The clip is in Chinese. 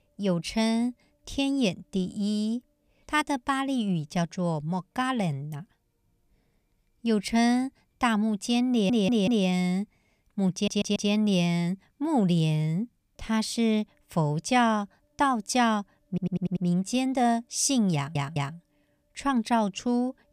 又称天眼第一。他的巴利语叫做 m o g g a l a n 又称大木犍莲木犍莲木莲。他是佛教、道教民间的信仰，创造出